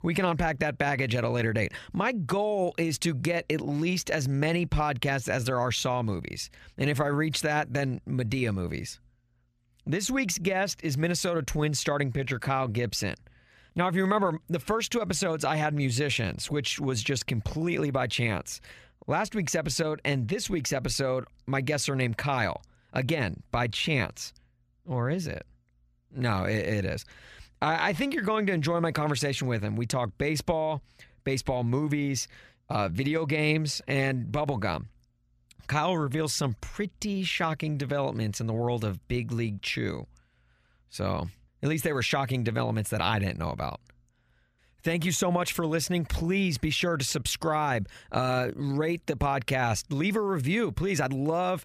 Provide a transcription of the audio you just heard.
We can unpack that baggage at a later date. My goal is to get at least as many podcasts as there are Saw movies. And if I reach that, then Medea movies. This week's guest is Minnesota Twins starting pitcher Kyle Gibson. Now, if you remember, the first two episodes I had musicians, which was just completely by chance. Last week's episode and this week's episode, my guests are named Kyle. Again, by chance. Or is it? No, it, it is i think you're going to enjoy my conversation with him we talk baseball baseball movies uh, video games and bubblegum kyle reveals some pretty shocking developments in the world of big league chew so at least they were shocking developments that i didn't know about thank you so much for listening please be sure to subscribe uh, rate the podcast leave a review please i'd love